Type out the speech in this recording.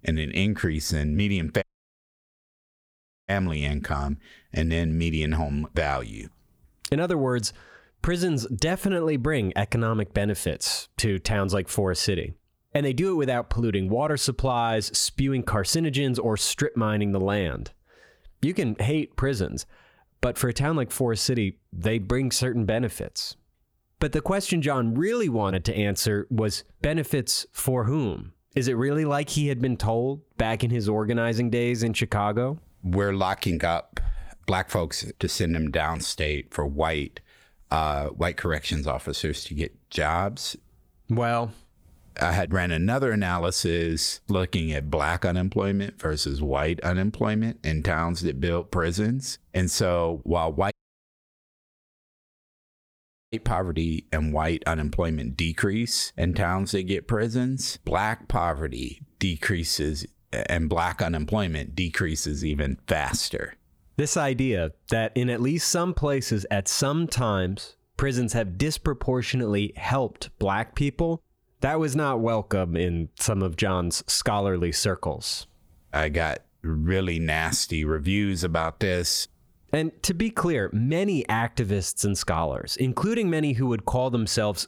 and an increase in median family income and then median home value. In other words, prisons definitely bring economic benefits to towns like Forest City, and they do it without polluting water supplies, spewing carcinogens, or strip mining the land. You can hate prisons. But for a town like Forest City, they bring certain benefits. But the question John really wanted to answer was benefits for whom? Is it really like he had been told back in his organizing days in Chicago? We're locking up black folks to send them downstate for white uh, white corrections officers to get jobs. Well, I had ran another analysis looking at black unemployment versus white unemployment in towns that built prisons. And so, while white poverty and white unemployment decrease in towns that get prisons, black poverty decreases and black unemployment decreases even faster. This idea that in at least some places, at some times, prisons have disproportionately helped black people, that was not welcome in some of John's scholarly circles. I got really nasty reviews about this. And to be clear, many activists and scholars, including many who would call themselves